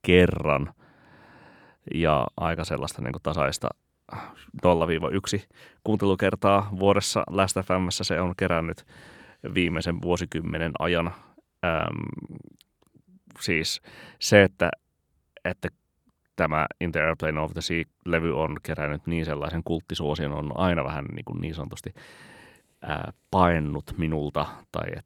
kerran. Ja aika sellaista niin tasaista 0-1 kuuntelukertaa vuodessa Last se on kerännyt viimeisen vuosikymmenen ajan Öm, siis se, että, että tämä In the of levy on kerännyt niin sellaisen kulttisuosion, on aina vähän niin, kuin niin sanotusti äh, painnut minulta, tai